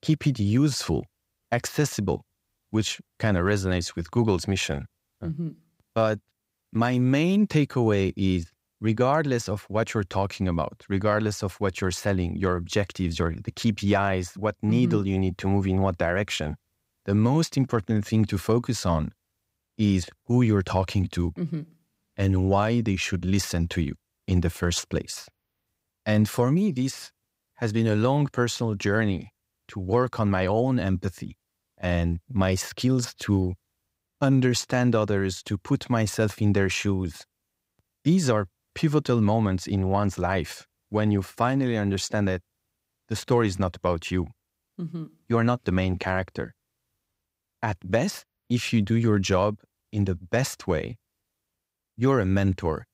keep it useful, accessible, which kind of resonates with Google's mission. Mm-hmm. But my main takeaway is, regardless of what you're talking about, regardless of what you're selling, your objectives or the KPIs, what mm-hmm. needle you need to move in what direction, the most important thing to focus on is who you're talking to mm-hmm. and why they should listen to you in the first place. And for me, this has been a long personal journey to work on my own empathy and my skills to understand others, to put myself in their shoes. These are pivotal moments in one's life when you finally understand that the story is not about you, mm-hmm. you're not the main character at best if you do your job in the best way you're a mentor